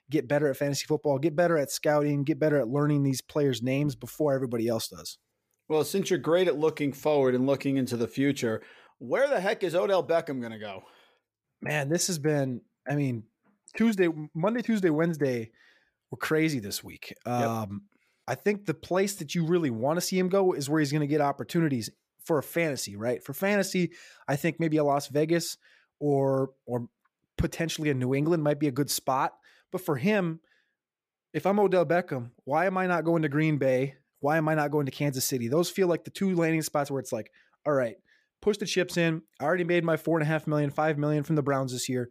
get better at fantasy football, get better at scouting, get better at learning these players' names before everybody else does. Well, since you're great at looking forward and looking into the future, where the heck is Odell Beckham going to go? Man, this has been—I mean, Tuesday, Monday, Tuesday, Wednesday—we're crazy this week. Yep. Um, I think the place that you really want to see him go is where he's going to get opportunities for a fantasy, right? For fantasy, I think maybe a Las Vegas or or potentially a New England might be a good spot. But for him, if I'm Odell Beckham, why am I not going to Green Bay? Why am I not going to Kansas City? Those feel like the two landing spots where it's like, all right, push the chips in. I already made my four and a half million, five million from the Browns this year.